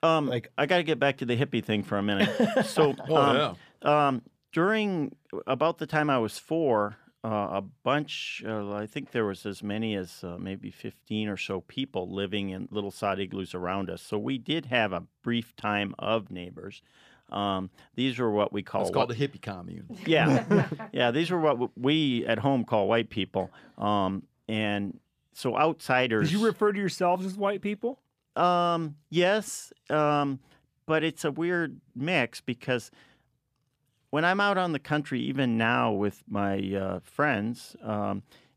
like? I got to get back to the hippie thing for a minute. So oh, um, yeah. um, during about the time I was four, uh, a bunch, uh, I think there was as many as uh, maybe 15 or so people living in little sod igloos around us. So we did have a brief time of neighbors. Um, these are what we call, it's called what, the hippie commune. Yeah. yeah. These are what we at home call white people. Um, and so outsiders, Did you refer to yourselves as white people. Um, yes. Um, but it's a weird mix because when I'm out on the country, even now with my, uh, friends, um,